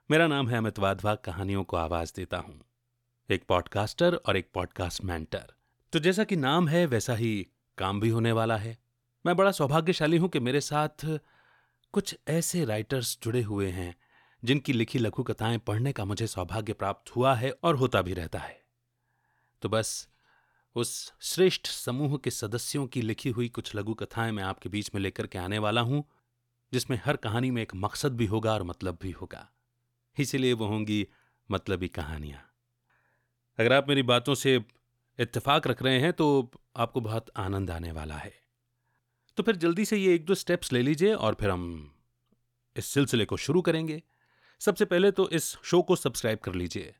मेरा नाम है अमित वाधवा कहानियों को आवाज देता हूं एक पॉडकास्टर और एक पॉडकास्ट मैंटर तो जैसा कि नाम है वैसा ही काम भी होने वाला है मैं बड़ा सौभाग्यशाली हूं कि मेरे साथ कुछ ऐसे राइटर्स जुड़े हुए हैं जिनकी लिखी कथाएं पढ़ने का मुझे सौभाग्य प्राप्त हुआ है और होता भी रहता है तो बस उस श्रेष्ठ समूह के सदस्यों की लिखी हुई कुछ लघु कथाएं मैं आपके बीच में लेकर के आने वाला हूं जिसमें हर कहानी में एक मकसद भी होगा और मतलब भी होगा इसीलिए वो होंगी मतलबी कहानियां अगर आप मेरी बातों से इतफाक रख रहे हैं तो आपको बहुत आनंद आने वाला है तो फिर जल्दी से ये एक दो स्टेप्स ले लीजिए और फिर हम इस सिलसिले को शुरू करेंगे सबसे पहले तो इस शो को सब्सक्राइब कर लीजिए